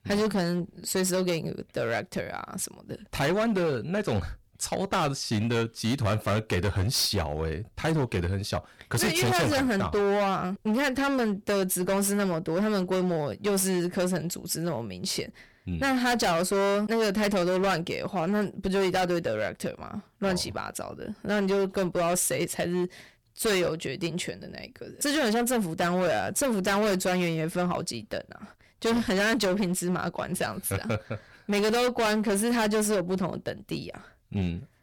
他就可能随时都给你一個 director 啊什么的。嗯、台湾的那种超大型的集团反而给的很,、欸、很小，诶，t i t l e 给的很小。”可是全線，因为他人很多啊，你看他们的子公司那么多，他们规模又是科层组织那么明显、嗯，那他假如说那个 l e 都乱给的话，那不就一大堆 director 吗？乱七八糟的，哦、那你就更不知道谁才是最有决定权的那一个人。这就很像政府单位啊，政府单位专员也分好几等啊，就很像九品芝麻官这样子啊，嗯、每个都官，可是他就是有不同的等地啊。嗯